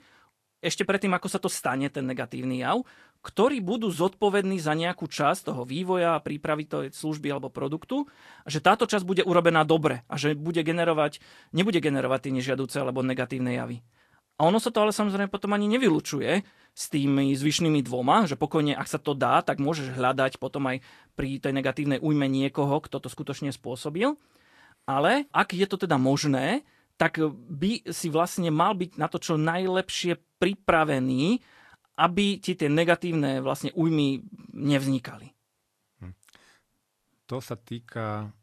ešte predtým, ako sa to stane, ten negatívny jav, ktorí budú zodpovední za nejakú časť toho vývoja a prípravy toho služby alebo produktu, a že táto časť bude urobená dobre a že bude generovať, nebude generovať tie nežiaduce alebo negatívne javy. A ono sa to ale samozrejme potom ani nevylučuje s tými zvyšnými dvoma, že pokojne, ak sa to dá, tak môžeš hľadať potom aj pri tej negatívnej újme niekoho, kto to skutočne spôsobil. Ale ak je to teda možné, tak by si vlastne mal byť na to čo najlepšie pripravený aby ti tie negatívne vlastne újmy nevznikali. To sa týka